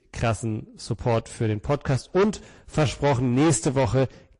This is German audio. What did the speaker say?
krassen Support für den Podcast und versprochen, nächste Woche.